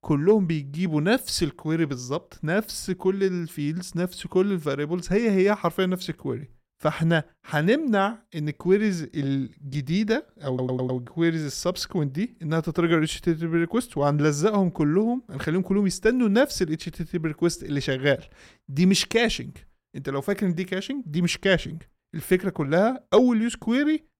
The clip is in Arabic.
كلهم بيجيبوا نفس الكويري بالظبط نفس كل الفيلدز نفس كل الفاريبلز هي هي حرفيا نفس الكويري فاحنا هنمنع ان الكويريز الجديده او الكويريز السبسكوينت دي انها تترجر اتش تي تي بي ريكوست وهنلزقهم كلهم هنخليهم كلهم يستنوا نفس الاتش تي اللي شغال دي مش كاشنج انت لو فاكر ان دي كاشنج دي مش كاشنج الفكره كلها اول يوز كويري